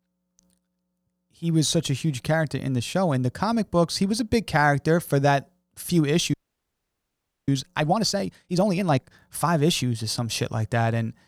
he was such a huge character in the show. In the comic books, he was a big character for that few issues. I want to say he's only in like. Five issues or some shit like that, and